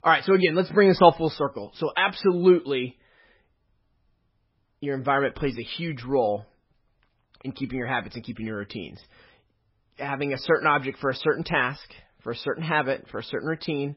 right, so again, let's bring this all full circle. So, absolutely, your environment plays a huge role in keeping your habits and keeping your routines. Having a certain object for a certain task, for a certain habit, for a certain routine,